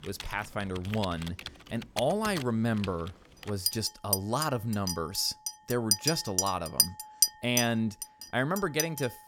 was Pathfinder one. And all I remember was just a lot of numbers. There were just a lot of them. And I remember getting to